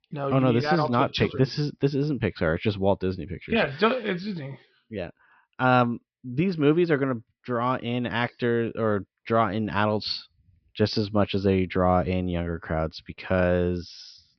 No, oh, no, this is not Pixar this is this isn't Pixar, it's just Walt Disney pictures. Yeah, it's still, it's Disney. Yeah. Um, these movies are going to draw in actors or draw in adults just as much as they draw in younger crowds because